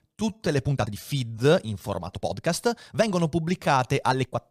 tutte le puntate di Feed in formato podcast vengono pubblicate alle